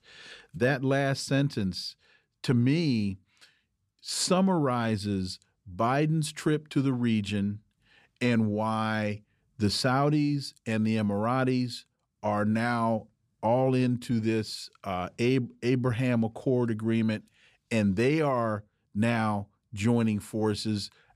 That last sentence, to me, summarizes Biden's trip to the region and why the Saudis and the Emiratis are now all into this uh, a- Abraham Accord agreement and they are now joining forces